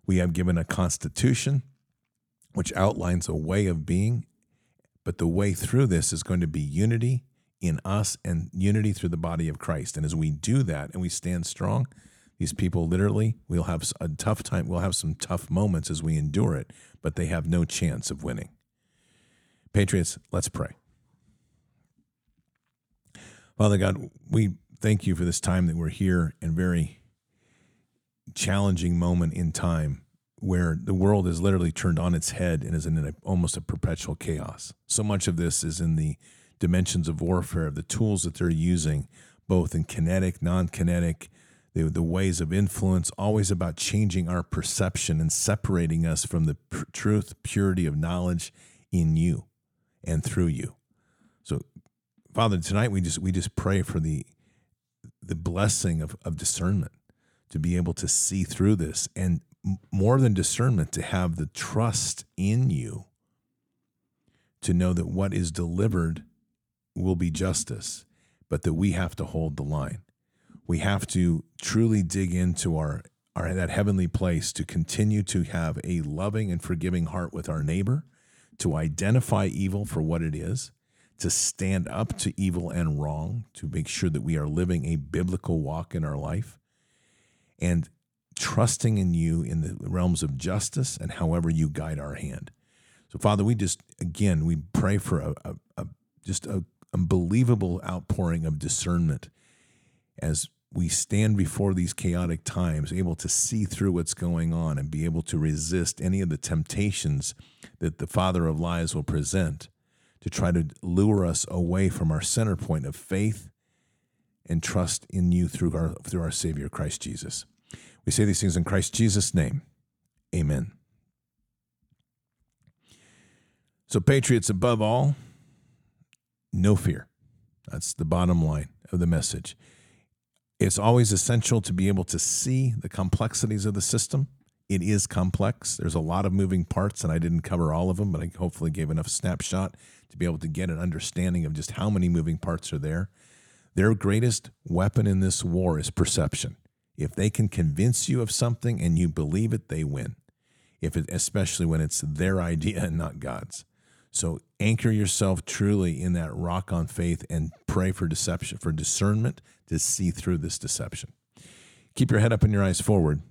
We have given a constitution, which outlines a way of being, but the way through this is going to be unity in us and unity through the body of Christ. And as we do that and we stand strong, these people literally will have a tough time. We'll have some tough moments as we endure it, but they have no chance of winning. Patriots, let's pray. Father God, we thank you for this time that we're here in very challenging moment in time, where the world is literally turned on its head and is in a, almost a perpetual chaos. So much of this is in the dimensions of warfare of the tools that they're using, both in kinetic, non-kinetic. The ways of influence, always about changing our perception and separating us from the pr- truth, purity of knowledge in you and through you. So, Father, tonight we just, we just pray for the, the blessing of, of discernment, to be able to see through this, and m- more than discernment, to have the trust in you to know that what is delivered will be justice, but that we have to hold the line. We have to truly dig into our, our that heavenly place to continue to have a loving and forgiving heart with our neighbor, to identify evil for what it is, to stand up to evil and wrong, to make sure that we are living a biblical walk in our life, and trusting in you in the realms of justice and however you guide our hand. So Father, we just again we pray for a, a, a just a unbelievable outpouring of discernment as we stand before these chaotic times, able to see through what's going on and be able to resist any of the temptations that the Father of Lies will present to try to lure us away from our center point of faith and trust in you through our, through our Savior, Christ Jesus. We say these things in Christ Jesus' name. Amen. So, patriots, above all, no fear. That's the bottom line of the message. It's always essential to be able to see the complexities of the system. It is complex. There's a lot of moving parts, and I didn't cover all of them, but I hopefully gave enough snapshot to be able to get an understanding of just how many moving parts are there. Their greatest weapon in this war is perception. If they can convince you of something and you believe it, they win, if it, especially when it's their idea and not God's. So, anchor yourself truly in that rock on faith and pray for deception, for discernment to see through this deception. Keep your head up and your eyes forward.